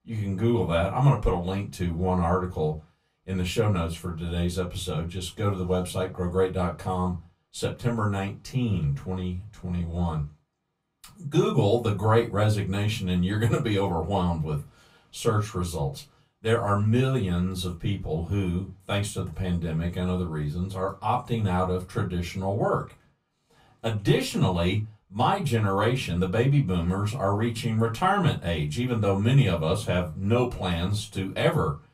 You can Google that. I'm going to put a link to one article in the show notes for today's episode. Just go to the website, growgreat.com, September 19, 2021. Google the Great Resignation, and you're going to be overwhelmed with search results. There are millions of people who, thanks to the pandemic and other reasons, are opting out of traditional work. Additionally, my generation, the baby boomers, are reaching retirement age, even though many of us have no plans to ever